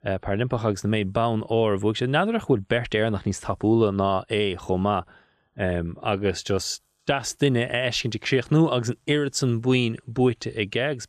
de meid baan oor, bound or which Nadur Bert there and the na eh Homa, um August just das in it esch die Ags, nur August Iritsen Buin Beter, a nu, gags